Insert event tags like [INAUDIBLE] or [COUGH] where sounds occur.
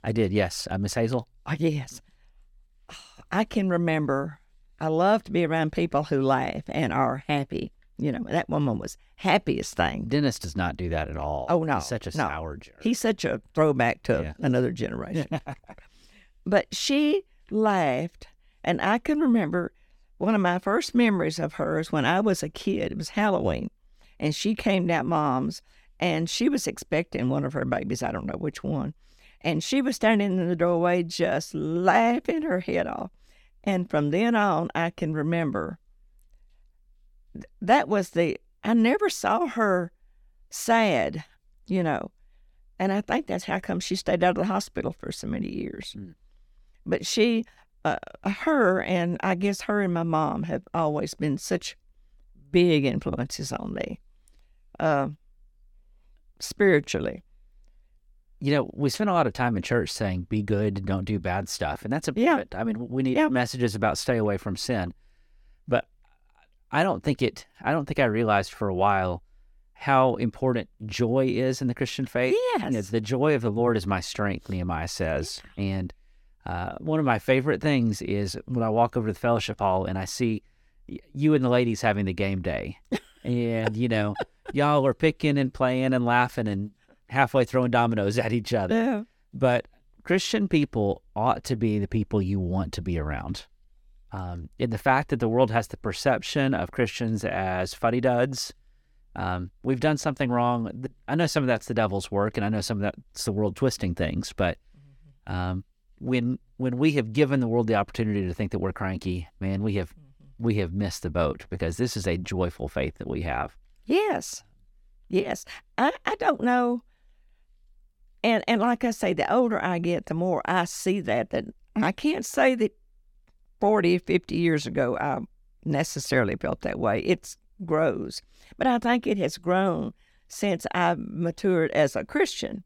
I did. Yes, uh, Miss Hazel. Oh, yes, oh, I can remember. I love to be around people who laugh and are happy. You know that woman was happiest thing. Dennis does not do that at all. Oh no! He's such a no. sour. He's gener- such a throwback to yeah. another generation. [LAUGHS] [LAUGHS] but she laughed, and I can remember one of my first memories of hers when I was a kid. It was Halloween, and she came to mom's. And she was expecting one of her babies, I don't know which one. And she was standing in the doorway just laughing her head off. And from then on, I can remember th- that was the, I never saw her sad, you know. And I think that's how come she stayed out of the hospital for so many years. Mm-hmm. But she, uh, her, and I guess her and my mom have always been such big influences on me. Uh, Spiritually, you know, we spend a lot of time in church saying, "Be good, don't do bad stuff," and that's a yeah. It. I mean, we need yeah. messages about stay away from sin. But I don't think it. I don't think I realized for a while how important joy is in the Christian faith. Yes, you know, the joy of the Lord is my strength, Nehemiah says. And uh one of my favorite things is when I walk over to the fellowship hall and I see you and the ladies having the game day. [LAUGHS] And, you know, [LAUGHS] y'all are picking and playing and laughing and halfway throwing dominoes at each other. Yeah. But Christian people ought to be the people you want to be around. Um, in the fact that the world has the perception of Christians as funny duds, um, we've done something wrong. I know some of that's the devil's work, and I know some of that's the world twisting things. But um, when when we have given the world the opportunity to think that we're cranky, man, we have. We have missed the boat because this is a joyful faith that we have. Yes, yes. I, I don't know, and and like I say, the older I get, the more I see that. That I can't say that 40, 50 years ago, I necessarily felt that way. It grows, but I think it has grown since I matured as a Christian.